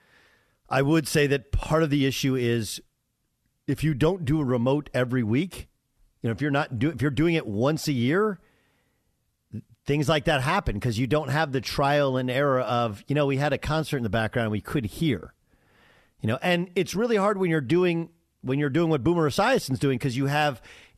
I would say that part of the issue is if you don't do a remote every week, you know, if you're not do, if you're doing it once a year, things like that happen because you don't have the trial and error of you know we had a concert in the background we could hear. You know, and it's really hard when you're doing when you're doing what Boomer Asassicins doing because you have